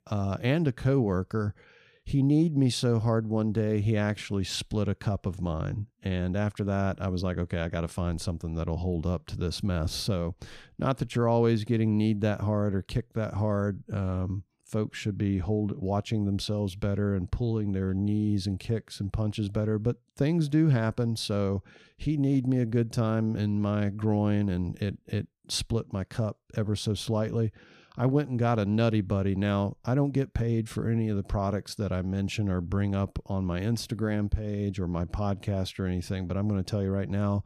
uh, and a coworker. He need me so hard one day he actually split a cup of mine. And after that, I was like, okay, I got to find something that'll hold up to this mess. So, not that you're always getting need that hard or kick that hard. Um, Folks should be hold watching themselves better and pulling their knees and kicks and punches better, but things do happen. So he need me a good time in my groin and it it split my cup ever so slightly. I went and got a nutty buddy. Now, I don't get paid for any of the products that I mention or bring up on my Instagram page or my podcast or anything, but I'm gonna tell you right now.